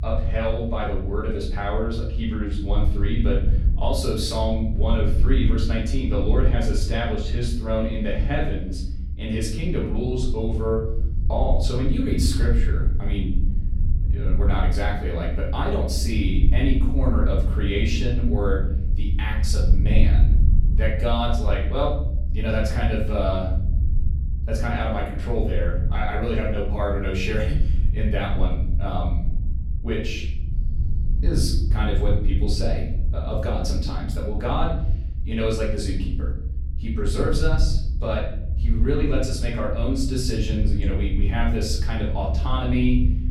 upheld by the word of his powers, like Hebrews 1.3, but also Psalm 103, verse 19, the Lord has established his throne in the heavens and his kingdom rules over all. So when you read scripture, I mean, you know, we're not exactly alike, but I don't see any corner of creation or the acts of man. That God's like, well, you know, that's kind of uh that's kind of out of my control there. I, I really have no part or no share in that one, um, which is kind of what people say of God sometimes that well, God, you know, is like the zookeeper. He preserves us, but he really lets us make our own decisions. You know, we, we have this kind of autonomy,